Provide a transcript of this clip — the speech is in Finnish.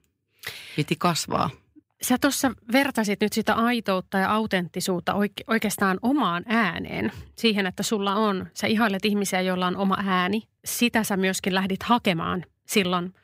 Piti kasvaa. Sä tuossa vertasit nyt sitä aitoutta ja autenttisuutta oike, oikeastaan omaan ääneen. Siihen, että sulla on, sä ihailet ihmisiä, joilla on oma ääni. Sitä sä myöskin lähdit hakemaan silloin,